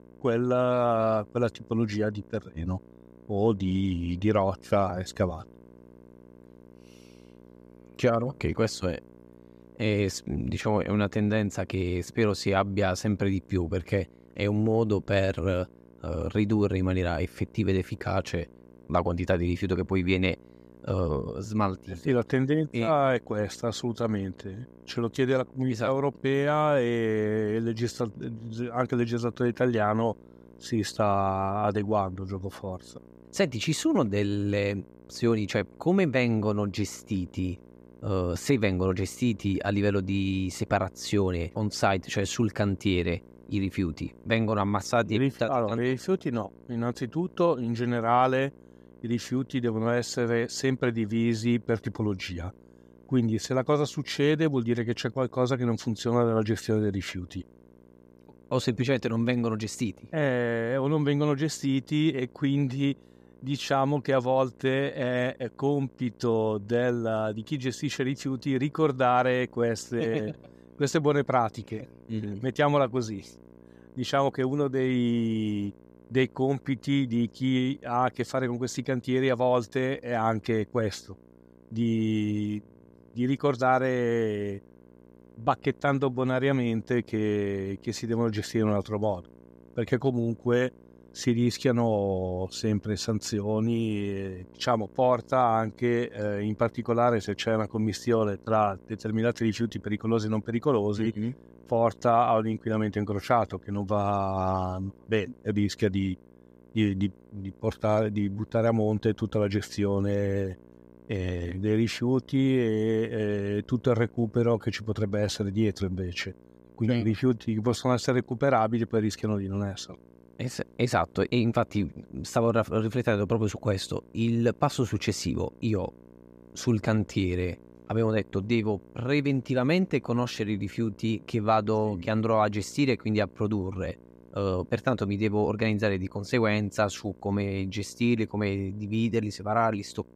quella, quella tipologia di terreno o di, di roccia escavata. Chiaro? Ok, questa è, è, diciamo, è una tendenza che spero si abbia sempre di più perché è un modo per uh, ridurre in maniera effettiva ed efficace la quantità di rifiuto che poi viene... Uh, sì, la tendenza e... è questa, assolutamente. Ce lo chiede la comunità Isatto. europea e, e legisla... anche il legislatore italiano si sta adeguando, gioco forza. Senti, ci sono delle opzioni, cioè come vengono gestiti, uh, se vengono gestiti a livello di separazione on site, cioè sul cantiere, i rifiuti? Vengono ammassati? Rifi- e... allora, an- I rifiuti no, innanzitutto, in generale... I rifiuti devono essere sempre divisi per tipologia. Quindi, se la cosa succede, vuol dire che c'è qualcosa che non funziona nella gestione dei rifiuti. O semplicemente non vengono gestiti. Eh, o non vengono gestiti, e quindi diciamo che a volte è, è compito della, di chi gestisce i rifiuti ricordare queste, queste buone pratiche. Mm-hmm. Mettiamola così. Diciamo che uno dei. Dei compiti di chi ha a che fare con questi cantieri a volte è anche questo: di, di ricordare, bacchettando bonariamente, che, che si devono gestire in un altro modo, perché comunque si rischiano sempre sanzioni, e, diciamo, porta anche eh, in particolare se c'è una commissione tra determinati rifiuti pericolosi e non pericolosi. Mm-hmm. A un inquinamento incrociato che non va bene, rischia di, di, di portare di buttare a monte tutta la gestione eh, sì. dei rifiuti e, e tutto il recupero che ci potrebbe essere dietro, invece, quindi sì. i rifiuti che possono essere recuperabili, poi rischiano di non esserlo, es- esatto. E infatti stavo raf- riflettendo proprio su questo. Il passo successivo io sul cantiere. Abbiamo detto che devo preventivamente conoscere i rifiuti che, vado, sì. che andrò a gestire e quindi a produrre. Uh, pertanto mi devo organizzare di conseguenza su come gestirli, come dividerli, separarli,